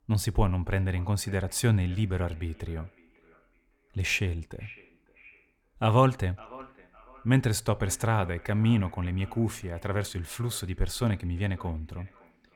non si può non prendere in considerazione il libero arbitrio, le scelte. A volte, mentre sto per strada e cammino con le mie cuffie attraverso il flusso di persone che mi viene contro,